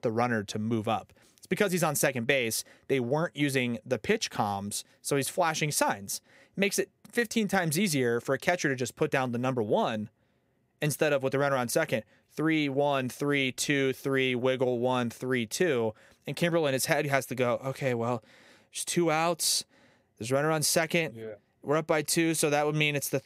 the runner to move up?" It's because he's on second base. They weren't using the pitch comms, so he's flashing signs. It makes it fifteen times easier for a catcher to just put down the number one. Instead of with the runner on second, three, one, three, two, three, wiggle one, three, two. And Kimberly in his head has to go, okay, well, there's two outs. There's a runner on second. Yeah. We're up by two, so that would mean it's the